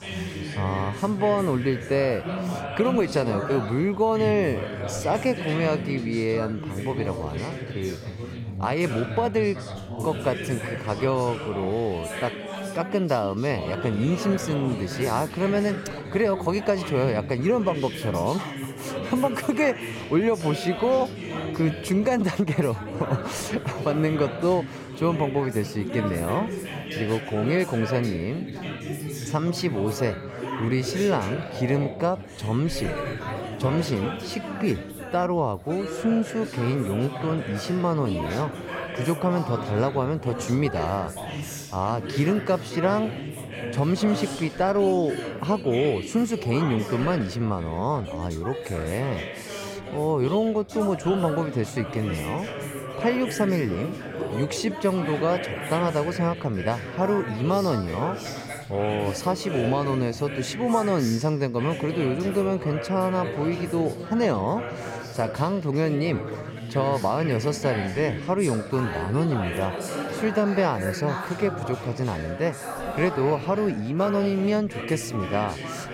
아, 한번 올릴 때 그런 거 있잖아요. 그 물건을 싸게 구매하기 위한 방법이라고 하나? 그 아예 못 받을 것 같은 그 가격으로 딱 깎은 다음에 약간 인심 쓴 듯이, 아, 그러면은, 그래요. 거기까지 줘요. 약간 이런 방법처럼. 한번 크게 올려보시고, 그 중간 단계로 받는 것도 좋은 방법이 될수 있겠네요. 그리고 0104님, 35세. 우리 신랑 기름값 점심. 점심, 식비 따로 하고, 순수 개인 용돈 20만원이에요. 부족하면 더 달라고 하면 더 줍니다. 아, 기름값이랑 점심식비 따로 하고 순수 개인 용돈만 20만원. 아, 요렇게. 어, 요런 것도 뭐 좋은 방법이 될수 있겠네요. 8631님, 60 정도가 적당하다고 생각합니다. 하루 2만원이요. 어, 45만원에서 또 15만원 인상된 거면 그래도 요 정도면 괜찮아 보이기도 하네요. 자, 강동현님. 저 46살인데 하루 용돈 만원입니다. 술, 담배 안해서 크게 부족하진 않은데, 그래도 하루 2만원이면 좋겠습니다.